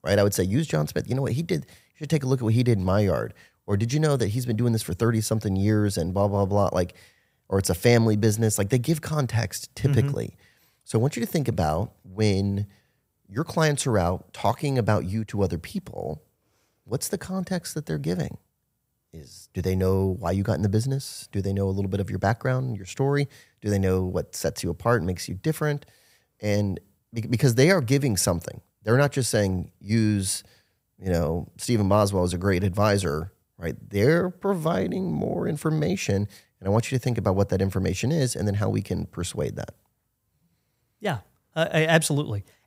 right?" I would say, "Use John Smith. You know what he did? You should take a look at what he did in my yard." Or did you know that he's been doing this for thirty-something years? And blah blah blah. Like, or it's a family business. Like, they give context typically. Mm-hmm so i want you to think about when your clients are out talking about you to other people what's the context that they're giving is do they know why you got in the business do they know a little bit of your background your story do they know what sets you apart and makes you different and because they are giving something they're not just saying use you know stephen boswell is a great advisor right they're providing more information and i want you to think about what that information is and then how we can persuade that yeah, uh, absolutely.